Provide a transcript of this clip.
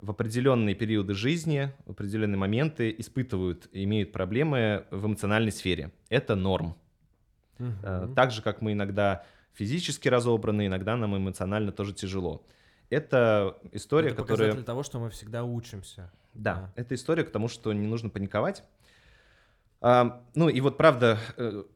в определенные периоды жизни, в определенные моменты испытывают и имеют проблемы в эмоциональной сфере. Это норм. Угу. Так же, как мы иногда физически разобраны, иногда нам эмоционально тоже тяжело. Это история Это показатель которая... того, что мы всегда учимся. Да. да, это история к тому, что не нужно паниковать. Uh, ну и вот правда